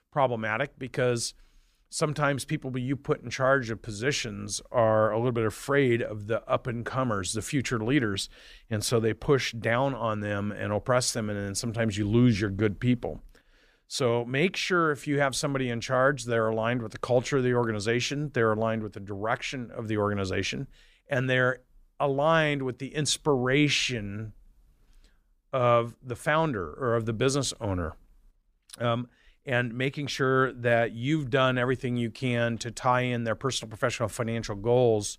problematic because Sometimes people you put in charge of positions are a little bit afraid of the up and comers, the future leaders. And so they push down on them and oppress them. And then sometimes you lose your good people. So make sure if you have somebody in charge, they're aligned with the culture of the organization, they're aligned with the direction of the organization, and they're aligned with the inspiration of the founder or of the business owner. Um, and making sure that you've done everything you can to tie in their personal professional financial goals